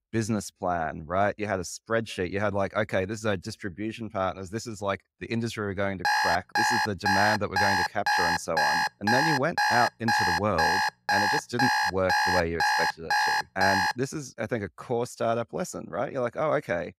business plan, right? You had a spreadsheet. You had, like, okay, this is our distribution partners. This is like the industry we're going to crack. This is the demand that we're going to capture, and so on. And then you went out into the world, and it just didn't work the way you expected it to. And this is, I think, a core startup lesson, right? You're like, oh, okay,